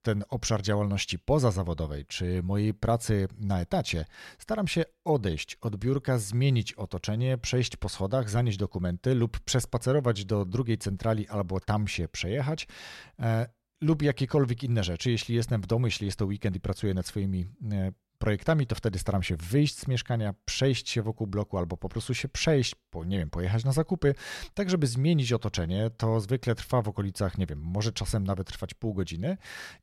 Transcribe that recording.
ten obszar działalności pozazawodowej, czy mojej pracy na etacie, staram się odejść od biurka, zmienić otoczenie, przejść po schodach, zanieść dokumenty lub przespacerować do drugiej centrali albo tam się przejechać e, lub jakiekolwiek inne rzeczy, jeśli jestem w domu, jeśli jest to weekend i pracuję nad swoimi... E, Projektami, to wtedy staram się wyjść z mieszkania, przejść się wokół bloku albo po prostu się przejść, po, nie wiem, pojechać na zakupy, tak żeby zmienić otoczenie. To zwykle trwa w okolicach, nie wiem, może czasem nawet trwać pół godziny,